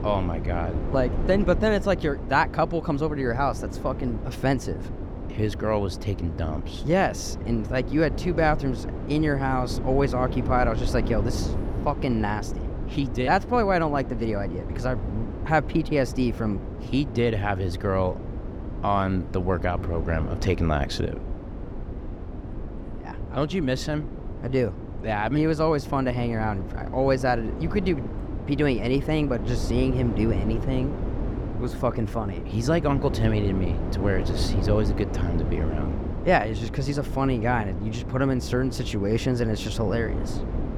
oh my god like then but then it's like your that couple comes over to your house that's fucking offensive his girl was taking dumps yes and like you had two bathrooms in your house always occupied i was just like yo this is fucking nasty he did that's probably why i don't like the video idea because i have ptsd from he did have his girl on the workout program of taking laxatives yeah, don't, I don't you miss him? I do. Yeah. I mean he was always fun to hang around. I always added you could do be doing anything, but just seeing him do anything it was fucking funny. He's like Uncle Timmy to me, to where it's just he's always a good time to be around. Yeah, it's just cause he's a funny guy and you just put him in certain situations and it's just hilarious.